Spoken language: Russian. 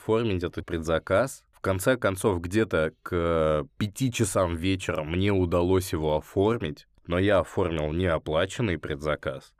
этот предзаказ. В конце концов, где-то к 5 часам вечера мне удалось его оформить. Но я оформил неоплаченный предзаказ,